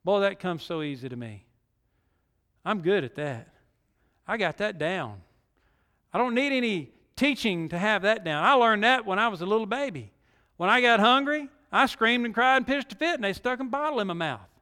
Boy, that comes so easy to me. I'm good at that. I got that down. I don't need any teaching to have that down. I learned that when I was a little baby. When I got hungry, I screamed and cried and pitched a fit, and they stuck a bottle in my mouth.